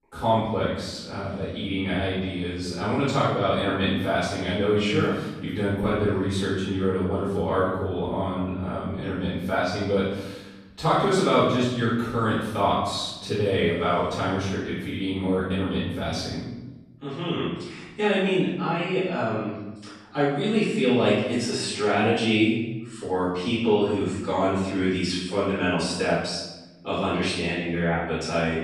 complex uh, eating ideas. I want to talk about intermittent fasting. I know you've, sure. you've done quite a bit of research and you wrote a wonderful article on um, intermittent fasting, but talk to us about just your current thoughts today about time restricted feeding or intermittent fasting hmm yeah i mean i um I really feel like it's a strategy for people who've gone through these fundamental steps of understanding their appetite,